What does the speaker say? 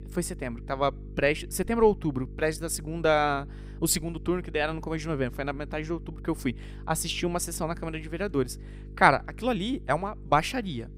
foi setembro estava setembro ou outubro pré da segunda o segundo turno que deram no começo de novembro foi na metade de outubro que eu fui assisti uma sessão na Câmara de Vereadores cara aquilo ali é uma baixaria